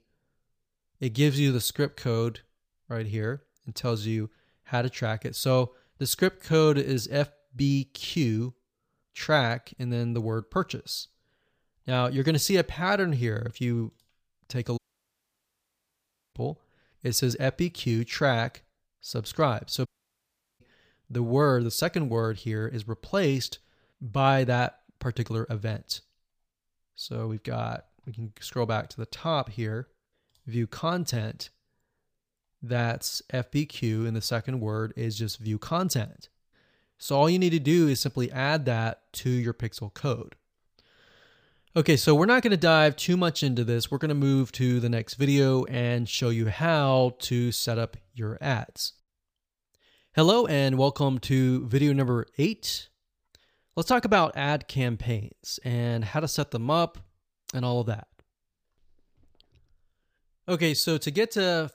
it gives you the script code right here and tells you how to track it. So the script code is F BQ track and then the word purchase. Now you're going to see a pattern here. If you take a look example, it says FBQ track subscribe. So the word, the second word here is replaced by that particular event. So we've got, we can scroll back to the top here, view content. That's FBQ, and the second word is just view content. So, all you need to do is simply add that to your pixel code. Okay, so we're not gonna to dive too much into this. We're gonna to move to the next video and show you how to set up your ads. Hello, and welcome to video number eight. Let's talk about ad campaigns and how to set them up and all of that okay so to get to